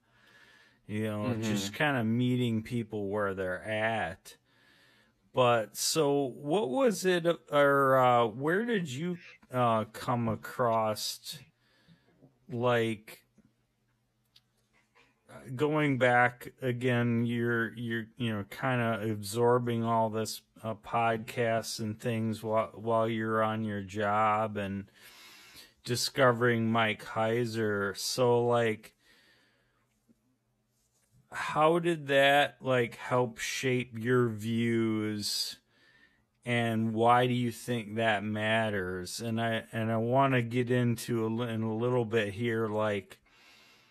you know, mm-hmm. just kind of meeting people where they're at. But so, what was it, or uh, where did you uh, come across, like? Going back again, you're you're you know kind of absorbing all this uh, podcasts and things while while you're on your job and discovering Mike Heiser. So like, how did that like help shape your views, and why do you think that matters? And I and I want to get into a, in a little bit here like